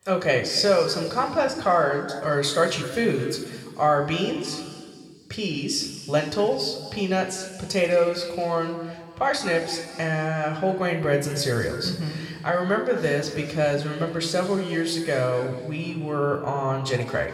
Okay, so some complex carbs or starchy foods are beans, peas, lentils, peanuts, potatoes, corn, parsnips, uh, whole grain breads, and cereals. Mm-hmm. I remember this because remember several years ago we were on Jenny Craig